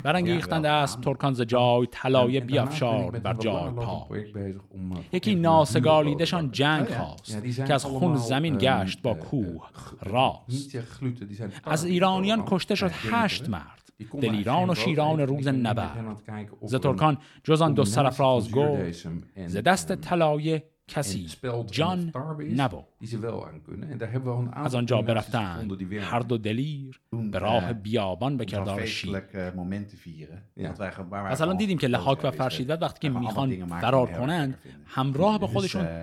برانگیختند از ترکان ز جای طلایه بیافشارد بر جای پای یکی ناسگالیدشان جنگ خواست که از خون زمین گشت با کوه راست از ایرانیان کشته شد هشت مرد دل ایران و شیران روز نبرد ز ترکان جزان دو سرفراز گرد ز دست طلایه کسی جان نبود از آنجا برفتند هر دو دلیر به راه بیابان به کردار شیر پس الان دیدیم که لحاک و فرشید وقتی که میخوان فرار کنند همراه به خودشون